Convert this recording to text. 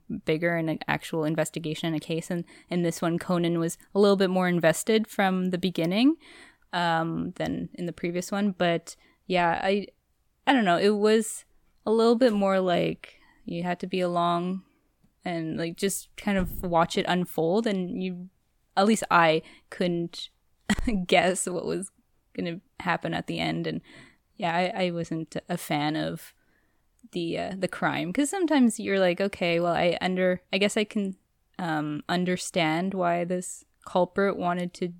bigger and an actual investigation and in a case and in this one Conan was a little bit more invested from the beginning, um than in the previous one. But yeah, I I don't know. It was a little bit more like you had to be along, and like just kind of watch it unfold. And you, at least I couldn't guess what was gonna happen at the end. And yeah, I, I wasn't a fan of. The, uh, the crime because sometimes you're like okay well I under I guess I can um understand why this culprit wanted to